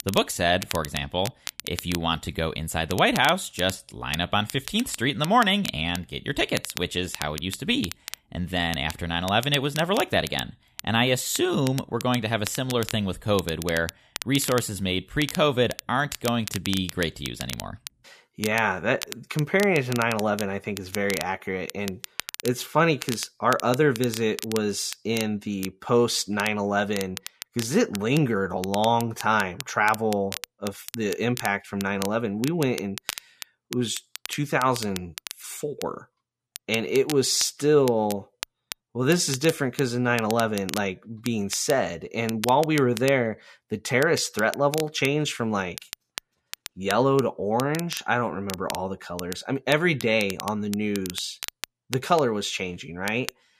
the book said, for example, if you want to go inside the White House, just line up on 15th Street in the morning and get your tickets, which is how it used to be. And then after 9 11, it was never like that again. And I assume we're going to have a similar thing with COVID, where resources made pre COVID aren't going to be great to use anymore. Yeah, that, comparing it to 9 11, I think, is very accurate. And it's funny because our other visit was in the post 9 11. 'Cause it lingered a long time. Travel of the impact from nine eleven. We went in it was two thousand four. And it was still well, this is different because of nine eleven, like being said, and while we were there, the terrorist threat level changed from like yellow to orange. I don't remember all the colors. I mean every day on the news, the color was changing, right?